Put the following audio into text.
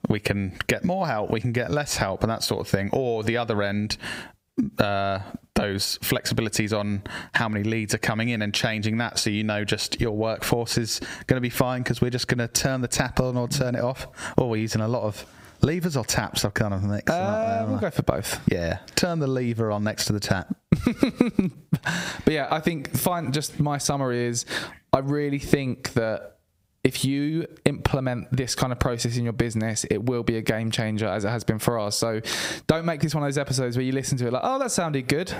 we can get more help we can get less help and that sort of thing or the other end uh, those flexibilities on how many leads are coming in and changing that so you know just your workforce is going to be fine because we're just going to turn the tap on or turn it off or oh, we're using a lot of Levers or taps, I've kind of mixed them uh, up there. We'll I? go for both. Yeah, turn the lever on next to the tap. but yeah, I think fine. Just my summary is, I really think that if you implement this kind of process in your business, it will be a game changer as it has been for us. So, don't make this one of those episodes where you listen to it like, oh, that sounded good.